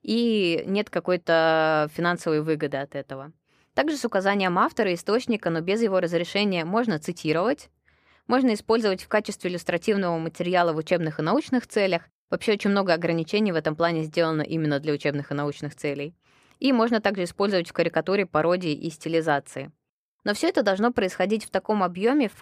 и нет какой-то финансовой выгоды от этого. Также с указанием автора источника, но без его разрешения можно цитировать, можно использовать в качестве иллюстративного материала в учебных и научных целях, вообще очень много ограничений в этом плане сделано именно для учебных и научных целей, и можно также использовать в карикатуре пародии и стилизации. Но все это должно происходить в таком объеме, в